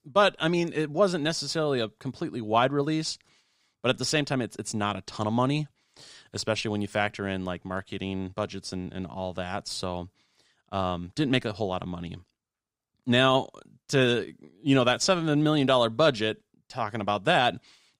but I mean it wasn't necessarily a completely wide release, but at the same time, it's it's not a ton of money, especially when you factor in like marketing budgets and, and all that. So um didn't make a whole lot of money. Now to you know, that seven million dollar budget, talking about that,